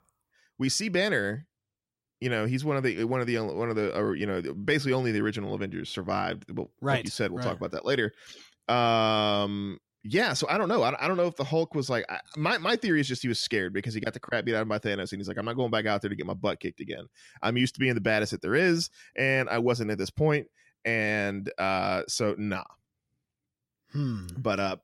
we see Banner, you know, he's one of the, one of the, one of the, or, you know, basically only the original Avengers survived. But, like right. you said, we'll right. talk about that later. um Yeah, so I don't know. I don't know if the Hulk was like, I, my, my theory is just he was scared because he got the crap beat out of my Thanos and he's like, I'm not going back out there to get my butt kicked again. I'm used to being the baddest that there is and I wasn't at this point and uh so nah hmm. but uh